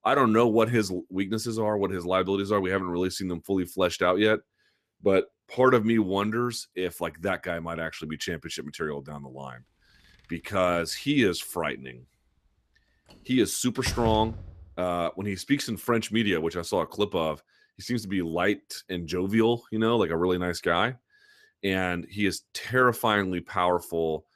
I don't know what his weaknesses are, what his liabilities are. We haven't really seen them fully fleshed out yet, but part of me wonders if like that guy might actually be championship material down the line, because he is frightening. He is super strong. Uh, when he speaks in French media, which I saw a clip of, he seems to be light and jovial. You know, like a really nice guy, and he is terrifyingly powerful,